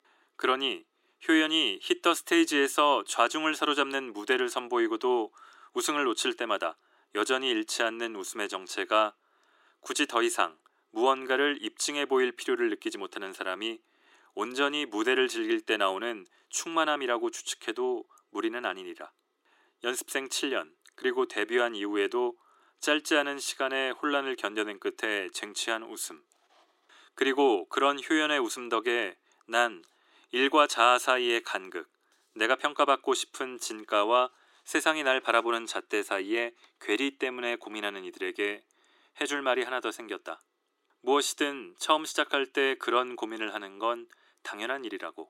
그러니 효연이 히터 스테이지에서 좌중을 사로잡는 무대를 선보이고도 우승을 놓칠 때마다 여전히 잃지 않는 웃음의 정체가 굳이 더 이상 무언가를 입증해 보일 필요를 느끼지 못하는 사람이. 온전히 무대를 즐길 때 나오는 충만함이라고 추측해도 무리는 아니니라. 연습생 7년 그리고 데뷔한 이후에도 짧지 않은 시간에 혼란을 견뎌낸 끝에 쟁취한 웃음. 그리고 그런 효연의 웃음 덕에 난 일과 자아 사이의 간극 내가 평가받고 싶은 진가와 세상이 날 바라보는 잣대 사이의 괴리 때문에 고민하는 이들에게 해줄 말이 하나 더 생겼다. 무엇이든 처음 시작할 때 그런 고민을 하는 건 당연한 일이라고.